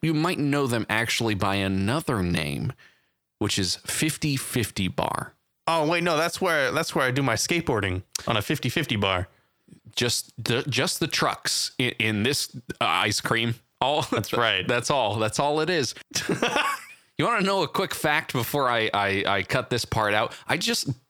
you might know them actually by another name, which is 50/50 bar. Oh wait, no, that's where that's where I do my skateboarding on a 50/50 bar. Just the just the trucks in, in this uh, ice cream. Oh, that's right. that's all. That's all it is. you want to know a quick fact before I, I, I cut this part out i just